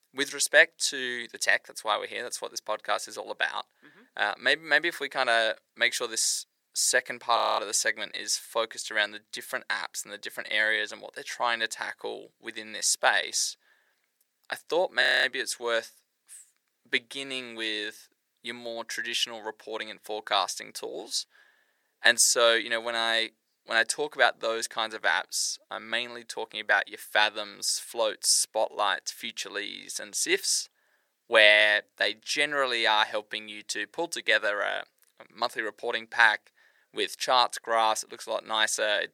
with respect to the tech, that's why we're here. that's what this podcast is all about. Mm-hmm. Uh, maybe Maybe if we kind of make sure this second part of the segment is focused around the different apps and the different areas and what they're trying to tackle within this space, I thought maybe it's worth beginning with your more traditional reporting and forecasting tools. And so, you know, when I when I talk about those kinds of apps, I'm mainly talking about your Fathoms, Floats, Spotlights, futurelies, and Sifs where they generally are helping you to pull together a, a monthly reporting pack with charts, graphs. It looks a lot nicer. It,